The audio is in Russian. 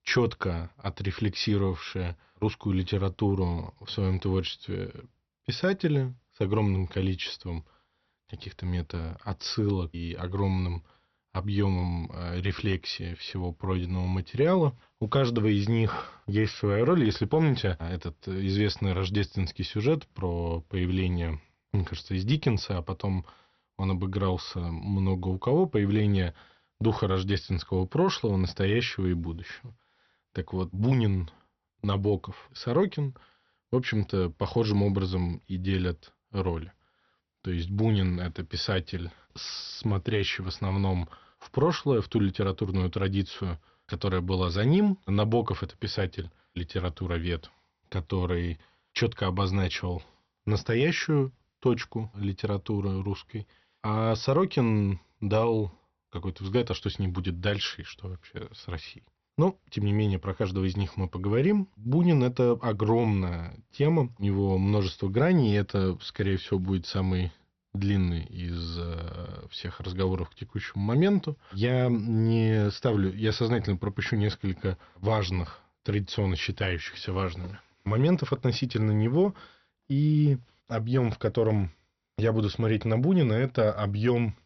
четко отрефлексировавшие русскую литературу в своем творчестве писатели с огромным количеством каких-то мета-отсылок и огромным объемом рефлексии всего пройденного материала. У каждого из них есть своя роль. Если помните этот известный рождественский сюжет про появление, мне кажется, из Диккенса, а потом он обыгрался много у кого, появление духа рождественского прошлого, настоящего и будущего. Так вот, Бунин, Набоков, Сорокин, в общем-то, похожим образом и делят роли. То есть Бунин – это писатель, смотрящий в основном в прошлое, в ту литературную традицию, которая была за ним. Набоков – это писатель литература вет, который четко обозначил настоящую точку литературы русской. А Сорокин дал какой-то взгляд, а что с ней будет дальше и что вообще с Россией. Но, тем не менее, про каждого из них мы поговорим. Бунин – это огромная тема, у него множество граней, и это, скорее всего, будет самый длинный из всех разговоров к текущему моменту. Я не ставлю, я сознательно пропущу несколько важных, традиционно считающихся важными моментов относительно него, и объем, в котором я буду смотреть на Бунина, это объем